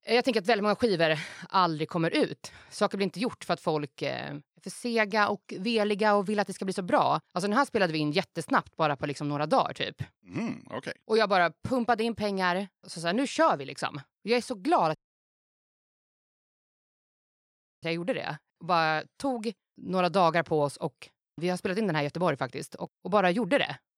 Jag tänker att väldigt många skivor aldrig kommer ut. Saker blir inte gjort för att folk är för sega och veliga och vill att det ska bli så bra. Alltså den här spelade vi in jättesnabbt, bara på liksom några dagar typ. Mm, okay. Och jag bara pumpade in pengar och sa så så nu kör vi liksom. Jag är så glad att jag gjorde det. Och bara tog några dagar på oss och vi har spelat in den här i Göteborg faktiskt och, och bara gjorde det.